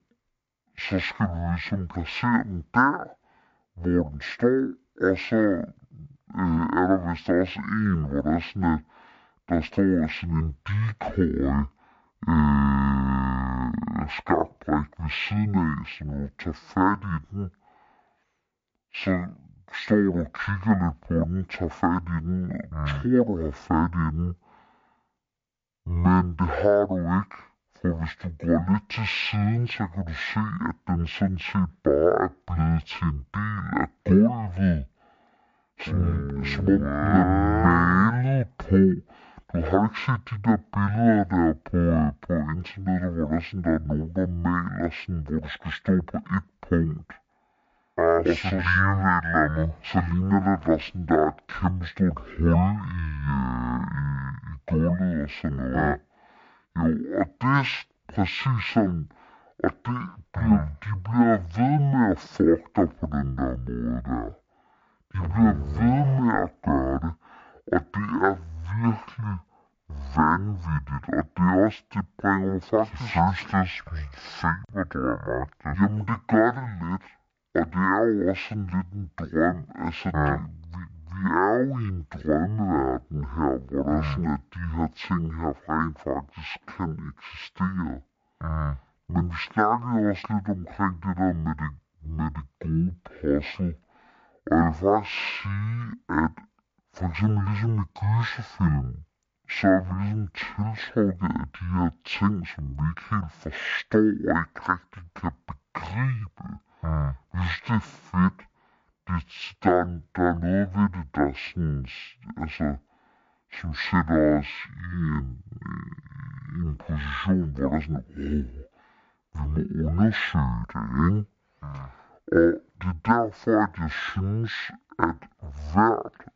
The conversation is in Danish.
så skal du ligesom placere den der, hvor den står. Og så øh, er der vist også en, hvor der sådan, at der står sådan en decoy-skakbrik øh, ved siden af. Så når du tager fat i den, så står du og kigger lidt på den, tager fat i den, mm. og tror du har fat i den, men det har du ikke. For hvis du går lidt til siden, så kan du se, at den sådan set bare er blevet til en del af gulvet. Sådan, oh, som om den er malet på Du har jo ikke set de der billeder der på på internettet Hvor der er sådan der er nogen der maler sådan Hvor du skal stå på et punkt ah, Og så, så ligner det et eller andet Så ligner det at der sådan der er et kæmpe stort hul i, i i gulvet og sådan noget ja. Jo og det er præcis sådan Og det bliver mm. de bliver ved med at fuck dig på den der måde der de bliver ved med at gøre det, og det er virkelig vanvittigt. Og det, er også, det bringer mig faktisk... Det føles lidt som en feberdrøm, ikke? Jamen, det gør det lidt, og det er jo også sådan lidt en drøm. Altså, ja. det, vi, vi, er jo i en drømmeverden her, hvor der er mm. sådan, at de her ting her rent faktisk kan eksistere. Mm. Men vi snakkede også lidt omkring det der med det, med det gode puzzle. Og jeg vil faktisk sige, at for eksempel ligesom i gyserfilm, så er vi ligesom tiltrukket af de her ting, som vi ikke helt forstår og ikke rigtig kan begribe. Mm. Vi synes, det er fedt. Det, der, der er noget ved det, der sådan... Altså, som sætter os i en, i, i en position, hvor der er sådan, oh, vi må undersøge det, ikke? Mm. Og det er derfor, at jeg synes, at hvert